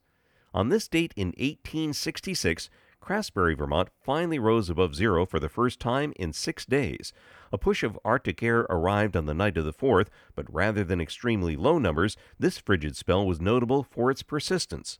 On this date in 1866, Craftsbury, Vermont finally rose above 0 for the first time in 6 days. A push of arctic air arrived on the night of the 4th, but rather than extremely low numbers, this frigid spell was notable for its persistence.